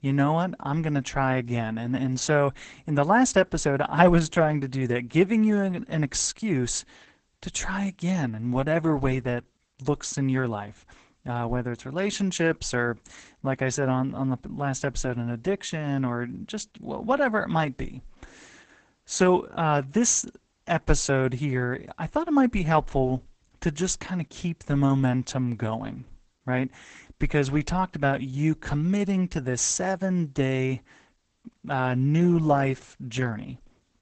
You know what? I'm going to try again. And and so in the last episode, I was trying to do that, giving you an, an excuse to try again in whatever way that looks in your life uh, whether it's relationships or like i said on, on the last episode an addiction or just whatever it might be so uh, this episode here i thought it might be helpful to just kind of keep the momentum going right because we talked about you committing to this seven day uh, new life journey